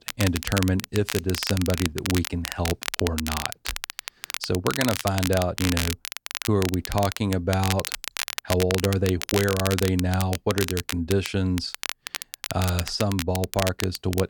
and determine if it is somebody that we can help or not so we're going to find out you know who are we talking about how old are they where are they now what are their conditions uh, some ballpark as to what